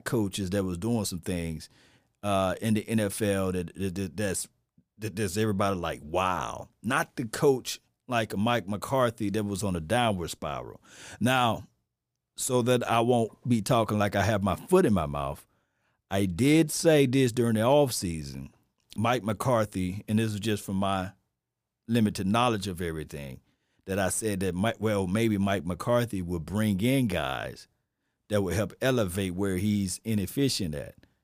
coaches that was doing some things. Uh, in the NFL, that, that that's, that's everybody like, wow. Not the coach like Mike McCarthy that was on a downward spiral. Now, so that I won't be talking like I have my foot in my mouth, I did say this during the offseason. Mike McCarthy, and this is just from my limited knowledge of everything, that I said that, my, well, maybe Mike McCarthy would bring in guys that would help elevate where he's inefficient at.